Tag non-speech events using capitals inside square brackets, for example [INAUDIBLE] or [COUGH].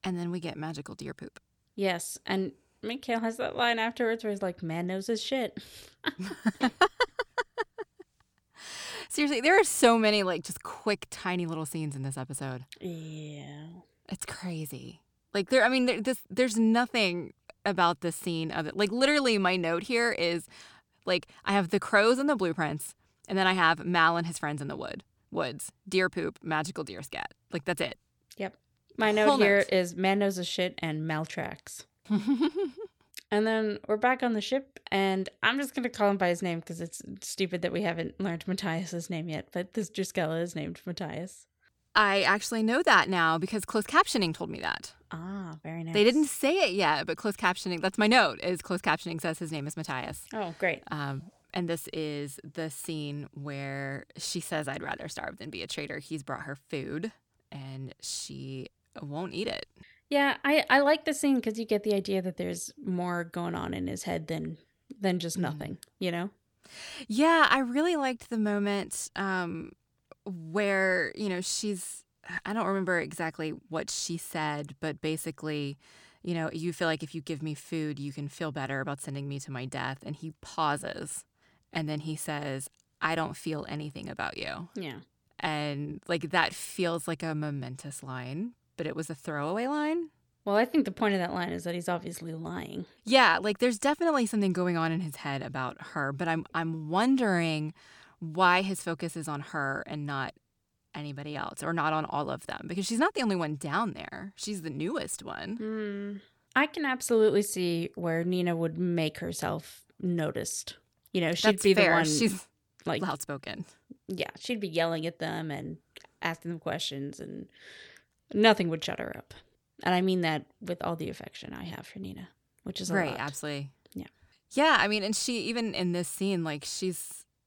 And then we get magical deer poop. Yes, and Mikael has that line afterwards where he's like, "Man knows his shit." [LAUGHS] [LAUGHS] Seriously, there are so many like just quick tiny little scenes in this episode. Yeah, it's crazy. Like there, I mean, there's there's nothing about this scene of it. Like literally, my note here is, like, I have the crows and the blueprints, and then I have Mal and his friends in the wood, woods, deer poop, magical deer scat. Like that's it. Yep. My note Hold here on. is, man knows a shit and mal tracks. [LAUGHS] And then we're back on the ship, and I'm just going to call him by his name because it's stupid that we haven't learned Matthias' name yet. But this Druskela is named Matthias. I actually know that now because closed captioning told me that. Ah, very nice. They didn't say it yet, but closed captioning, that's my note, is closed captioning says his name is Matthias. Oh, great. Um, and this is the scene where she says, I'd rather starve than be a traitor. He's brought her food, and she won't eat it. Yeah, I, I like the scene because you get the idea that there's more going on in his head than than just nothing, you know. Yeah, I really liked the moment um, where you know she's I don't remember exactly what she said, but basically, you know, you feel like if you give me food, you can feel better about sending me to my death. And he pauses, and then he says, "I don't feel anything about you." Yeah, and like that feels like a momentous line. But it was a throwaway line. Well, I think the point of that line is that he's obviously lying. Yeah, like there's definitely something going on in his head about her, but I'm I'm wondering why his focus is on her and not anybody else or not on all of them because she's not the only one down there. She's the newest one. Mm. I can absolutely see where Nina would make herself noticed. You know, she'd That's be there. She's like, loudspoken. Yeah, she'd be yelling at them and asking them questions and. Nothing would shut her up, And I mean that with all the affection I have for Nina, which is a right, lot. absolutely, yeah, yeah. I mean, and she even in this scene, like she's